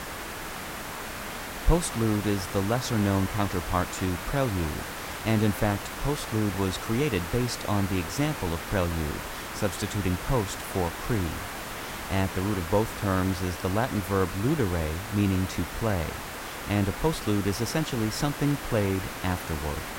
Postlude is the lesser known counterpart to prelude, and in fact postlude was created based on the example of prelude, substituting post for pre. At the root of both terms is the Latin verb ludere meaning to play, and a postlude is essentially something played afterward.